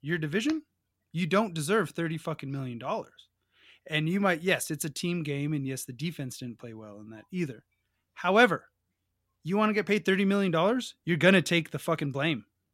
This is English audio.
your division. You don't deserve 30 fucking million dollars. And you might, yes, it's a team game. And yes, the defense didn't play well in that either. However, you want to get paid 30 million dollars, you're going to take the fucking blame.